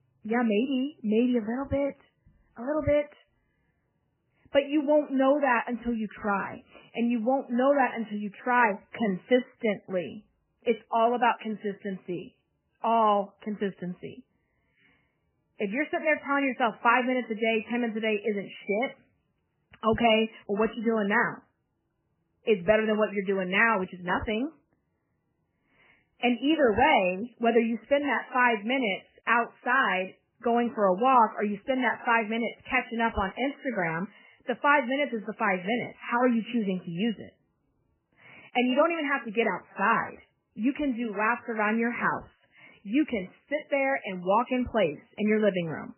Yeah, maybe. Maybe a little bit. A little bit. But you won't know that until you try. And you won't know that until you try consistently. It's all about consistency. All consistency. If you're sitting there telling yourself five minutes a day, ten minutes a day isn't shit, okay. Well, what you doing now? It's better than what you're doing now, which is nothing. And either way, whether you spend that five minutes outside. Going for a walk, or you spend that five minutes catching up on Instagram, the five minutes is the five minutes. How are you choosing to use it? And you don't even have to get outside. You can do laps around your house, you can sit there and walk in place in your living room.